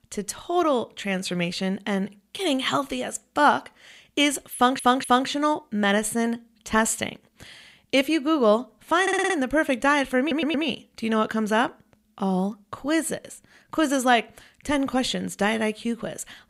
to total transformation and getting healthy as fuck is functional medicine testing. If you Google, find the perfect diet for me, do you know what comes up? All quizzes. Quizzes like 10 questions, diet IQ quiz,